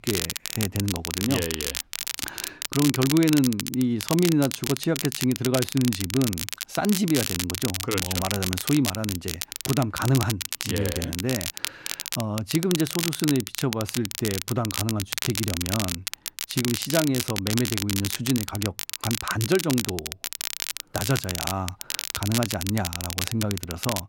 되는 거거든요. 예, 예. 그러면 결국에는 이 서민이나 주거 취약계층이 들어갈 수 있는 집은 싼 집이어야 되는 거죠. 그렇죠. 뭐 말하자면 소위 말하는 이제 부담 가능한 집이야 예. 어 되는데 지금 이제 소득수준에 비춰봤을 때 부담 가능한 주택이려면 지금 시장에서 매매되고 있는 수준의 가격 한 반절 정도 낮아져야. 가능하지 않냐라고 생각이 들어서.